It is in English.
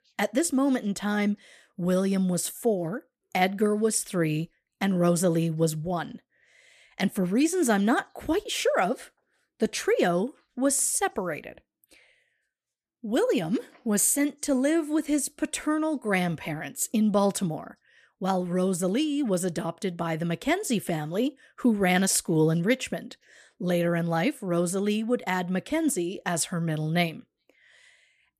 at this moment in time, William was four, Edgar was three, and Rosalie was one. And for reasons I'm not quite sure of, the trio was separated. William was sent to live with his paternal grandparents in Baltimore. While Rosalie was adopted by the Mackenzie family, who ran a school in Richmond, later in life Rosalie would add Mackenzie as her middle name.